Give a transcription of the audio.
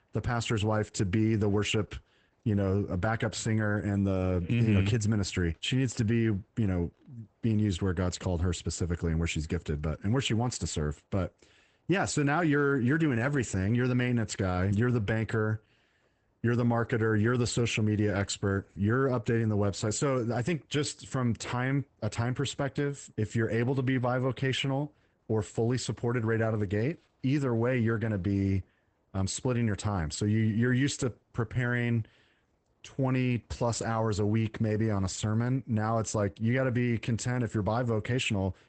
the pastor's wife to be the worship you know a backup singer and the mm-hmm. you know kids ministry she needs to be you know being used where god's called her specifically and where she's gifted but and where she wants to serve but yeah so now you're you're doing everything you're the maintenance guy you're the banker you're the marketer. You're the social media expert. You're updating the website. So I think just from time a time perspective, if you're able to be by vocational or fully supported right out of the gate, either way you're going to be um, splitting your time. So you, you're used to preparing twenty plus hours a week, maybe on a sermon. Now it's like you got to be content if you're by vocational